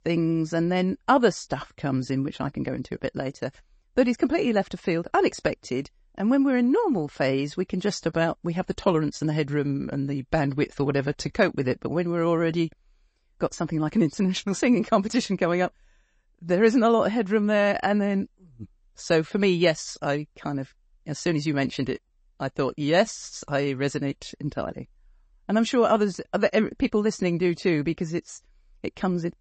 things, and then other stuff comes in, which I can go into a bit later. But he's completely left a field, unexpected. And when we're in normal phase, we can just about we have the tolerance and the headroom and the bandwidth or whatever to cope with it. But when we're already got something like an international singing competition coming up, there isn't a lot of headroom there. And then, so for me, yes, I kind of as soon as you mentioned it, I thought yes, I resonate entirely. And I'm sure others, other people listening, do too, because it's it comes